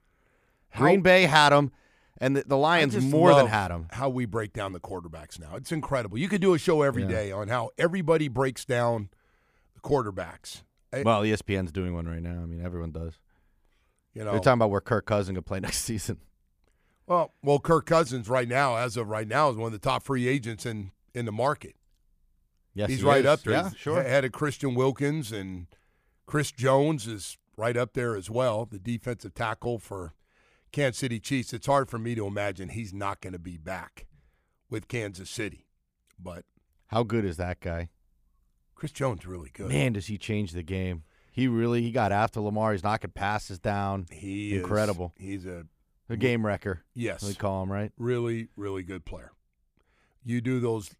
green I, bay had him and the, the lions I just more love than had him how we break down the quarterbacks now it's incredible you could do a show every yeah. day on how everybody breaks down the quarterbacks well espn's doing one right now i mean everyone does you are know, talking about where Kirk Cousins could play next season. Well, well, Kirk Cousins right now, as of right now, is one of the top free agents in, in the market. Yes, he's he right is. up there. Yeah, sure, ahead of Christian Wilkins and Chris Jones is right up there as well. The defensive tackle for Kansas City Chiefs. It's hard for me to imagine he's not going to be back with Kansas City. But how good is that guy? Chris Jones, really good. Man, does he change the game? He really he got after Lamar. He's knocking passes down. He incredible. Is, he's a, a game wrecker. Yes, we call him right. Really, really good player. You do those